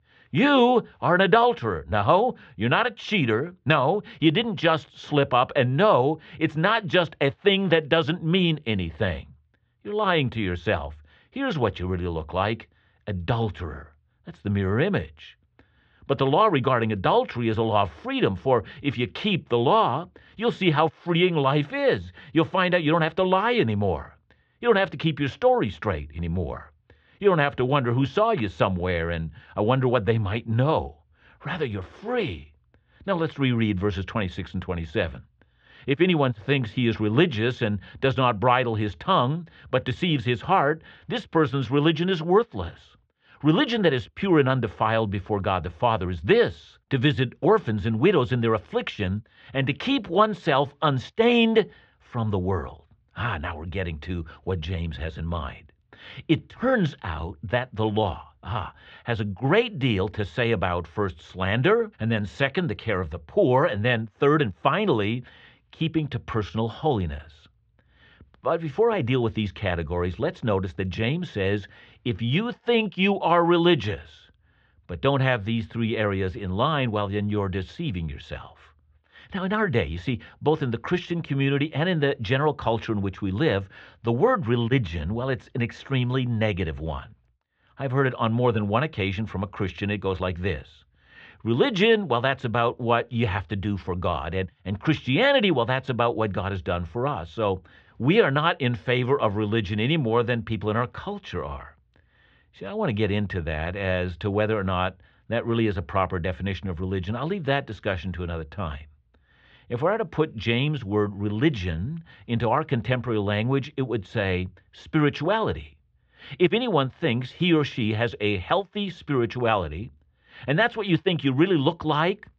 You are an adulterer. No, you're not a cheater. No, you didn't just slip up. And no, it's not just a thing that doesn't mean anything. You're lying to yourself. Here's what you really look like adulterer. That's the mirror image. But the law regarding adultery is a law of freedom for if you keep the law you'll see how freeing life is you'll find out you don't have to lie anymore you don't have to keep your story straight anymore you don't have to wonder who saw you somewhere and I wonder what they might know rather you're free Now let's reread verses 26 and 27 If anyone thinks he is religious and does not bridle his tongue but deceives his heart this person's religion is worthless Religion that is pure and undefiled before God the Father is this: to visit orphans and widows in their affliction, and to keep oneself unstained from the world. Ah, now we're getting to what James has in mind. It turns out that the law,, ah, has a great deal to say about first slander, and then second, the care of the poor, and then third and finally, keeping to personal holiness. But before I deal with these categories, let's notice that James says, if you think you are religious, but don't have these three areas in line, well then you're deceiving yourself. Now in our day, you see, both in the Christian community and in the general culture in which we live, the word religion, well, it's an extremely negative one. I've heard it on more than one occasion from a Christian, it goes like this. Religion, well, that's about what you have to do for God. And and Christianity, well, that's about what God has done for us. So we are not in favor of religion any more than people in our culture are. See, I want to get into that as to whether or not that really is a proper definition of religion. I'll leave that discussion to another time. If we were to put James' word "religion" into our contemporary language, it would say spirituality. If anyone thinks he or she has a healthy spirituality, and that's what you think you really look like,